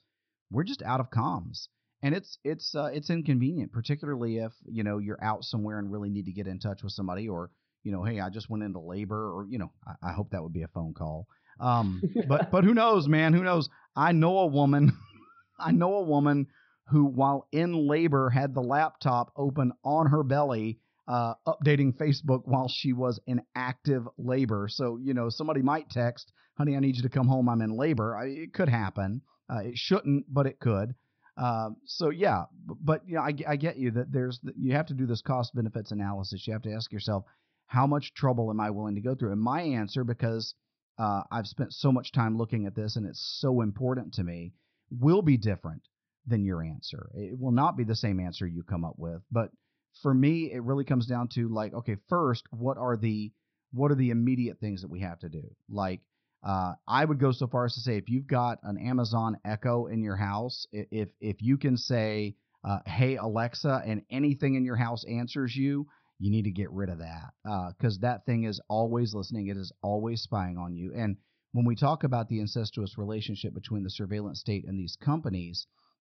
we're just out of comms, and it's it's uh, it's inconvenient, particularly if you know you're out somewhere and really need to get in touch with somebody, or you know, hey, I just went into labor, or you know, I, I hope that would be a phone call, um, but but who knows, man? Who knows? I know a woman, I know a woman who, while in labor, had the laptop open on her belly. Updating Facebook while she was in active labor. So, you know, somebody might text, honey, I need you to come home. I'm in labor. It could happen. Uh, It shouldn't, but it could. Uh, So, yeah, but, but, you know, I I get you that there's, you have to do this cost benefits analysis. You have to ask yourself, how much trouble am I willing to go through? And my answer, because uh, I've spent so much time looking at this and it's so important to me, will be different than your answer. It will not be the same answer you come up with, but for me it really comes down to like okay first what are the what are the immediate things that we have to do like uh, i would go so far as to say if you've got an amazon echo in your house if if you can say uh, hey alexa and anything in your house answers you you need to get rid of that because uh, that thing is always listening it is always spying on you and when we talk about the incestuous relationship between the surveillance state and these companies